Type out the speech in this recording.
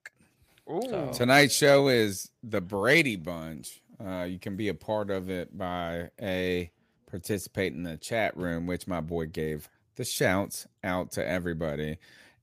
Ooh. So. Tonight's show is the Brady Bunch. Uh, you can be a part of it by, A, participating in the chat room, which my boy gave the shouts out to everybody.